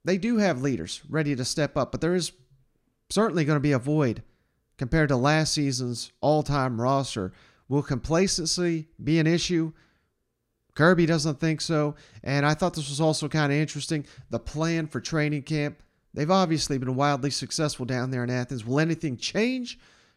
They do have leaders ready to step up, but there is certainly going to be a void compared to last season's all-time roster. Will complacency be an issue? Kirby doesn't think so, and I thought this was also kind of interesting. The plan for training camp—they've obviously been wildly successful down there in Athens. Will anything change?